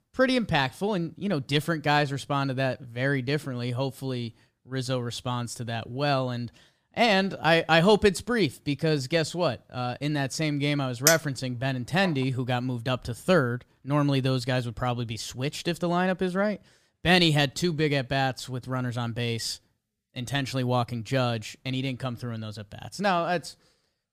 pretty impactful, and you know different guys respond to that very differently. Hopefully Rizzo responds to that well, and. And I, I hope it's brief because guess what? Uh, in that same game I was referencing Ben and Tendi, who got moved up to third. Normally those guys would probably be switched if the lineup is right. Benny had two big at bats with runners on base, intentionally walking Judge, and he didn't come through in those at bats. Now that's